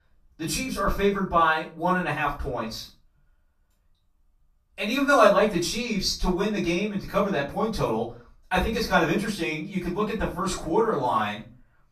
the Chiefs are favored by one and a half points. And even though I like the Chiefs to win the game and to cover that point total, I think it's kind of interesting. You could look at the first quarter line